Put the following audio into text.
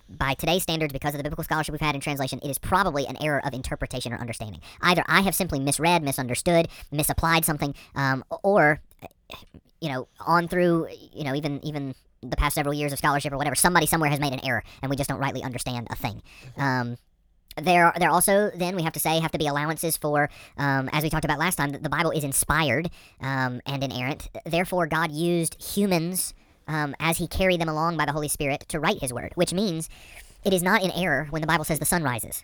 by today's standards because of the biblical scholarship we've had in translation it is probably an error of interpretation or understanding either i have simply misread misunderstood misapplied something um, or you know on through you know even even the past several years of scholarship or whatever somebody somewhere has made an error and we just don't rightly understand a thing mm-hmm. um, there are there also, then, we have to say, have to be allowances for, um, as we talked about last time, the, the Bible is inspired um, and inerrant. Therefore, God used humans um, as He carried them along by the Holy Spirit to write His word, which means it is not in error when the Bible says the sun rises.